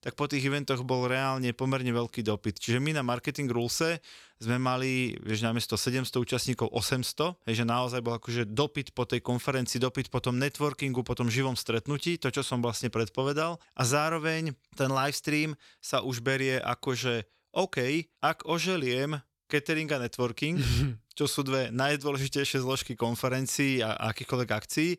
tak po tých eventoch bol reálne pomerne veľký dopyt. Čiže my na Marketing Rulse sme mali, vieš, namiesto 700 účastníkov, 800, je, že naozaj bol akože dopyt po tej konferencii, dopyt po tom networkingu, po tom živom stretnutí, to čo som vlastne predpovedal. A zároveň ten livestream sa už berie ako že OK, ak oželiem catering a networking, čo sú dve najdôležitejšie zložky konferencií a akýchkoľvek akcií,